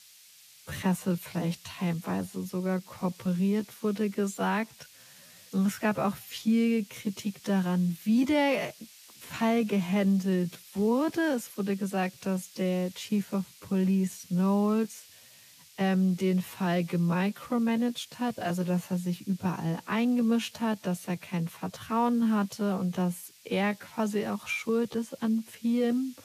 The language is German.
Presse vielleicht teilweise sogar kooperiert, wurde gesagt und es gab auch viel Kritik daran, wie der Fall gehandelt wurde. Es wurde gesagt, dass der Chief of Police Knowles ähm, den Fall gemicromanaged hat, also dass er sich überall eingemischt hat, dass er kein Vertrauen hatte und dass er quasi auch schuld ist an vielem.